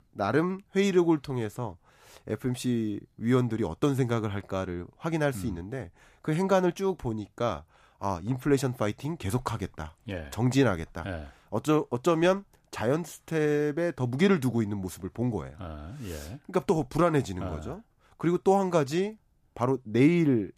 나름 회의록을 통해서 FMC 위원들이 어떤 생각을 할까를 확인할 음. 수 있는데, 그 행간을 쭉 보니까, 아, 인플레이션 파이팅 계속하겠다. 예. 정진하겠다. 예. 어쩌, 어쩌면 자연스텝에 더 무게를 두고 있는 모습을 본 거예요. 아, 예. 그러니까 또 불안해지는 아. 거죠. 그리고 또한 가지, 바로 내일